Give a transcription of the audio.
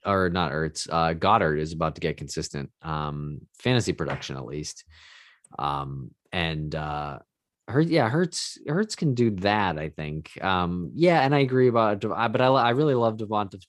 Or not hurts. Uh, Goddard is about to get consistent um, fantasy production, at least. Um, and uh, Hertz, yeah, hurts. Hurts can do that, I think. Um, yeah, and I agree about, it, but I, I really love Devonta